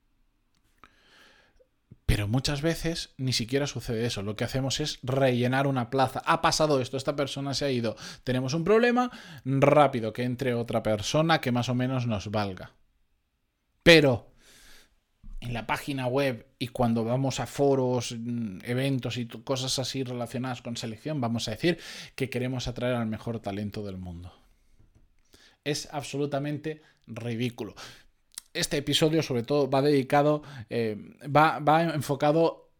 Pero muchas veces ni siquiera sucede eso. Lo que hacemos es rellenar una plaza. Ha pasado esto, esta persona se ha ido. Tenemos un problema, rápido que entre otra persona que más o menos nos valga. Pero... En la página web, y cuando vamos a foros, eventos y cosas así relacionadas con selección, vamos a decir que queremos atraer al mejor talento del mundo. Es absolutamente ridículo. Este episodio, sobre todo, va dedicado, eh, va, va enfocado